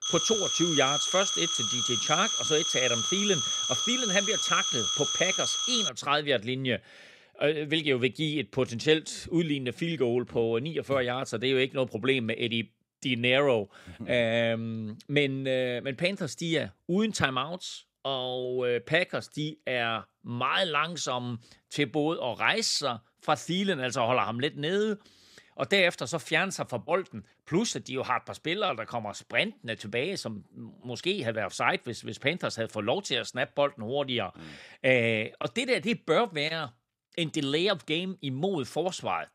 på 22 yards, først et til D.T. Chark, og så et til Adam Thielen, og Thielen, han bliver taklet på Packers 31-jert-linje, øh, hvilket jo vil give et potentielt udlignende field goal på 49 yards, så det er jo ikke noget problem med Eddie de narrow. uh, men, uh, men Panthers, de er uden timeouts, og uh, Packers, de er meget langsomme til både at rejse sig fra Thielen, altså holder ham lidt nede, og derefter så fjerner sig fra bolden. Plus, at de jo har et par spillere, der kommer sprintende tilbage, som måske havde været offside, hvis, hvis Panthers havde fået lov til at snappe bolden hurtigere. Mm. Uh, og det der, det bør være en delay of game imod forsvaret.